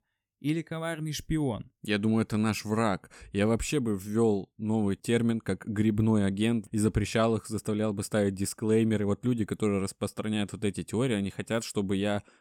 или коварный шпион? Я думаю, это наш враг. Я вообще бы ввел новый термин, как грибной агент, и запрещал их, заставлял бы ставить дисклеймеры. Вот люди, которые распространяют вот эти теории, они хотят, чтобы я